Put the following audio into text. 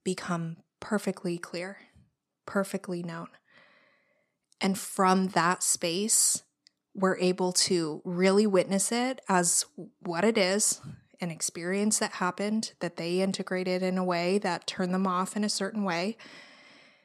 become perfectly clear, perfectly known. And from that space, we're able to really witness it as what it is an experience that happened that they integrated in a way that turned them off in a certain way.